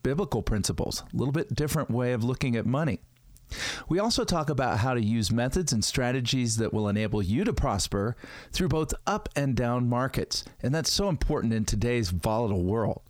biblical principles a little bit different way of looking at money we also talk about how to use methods and strategies that will enable you to prosper through both up and down markets and that's so important in today's volatile world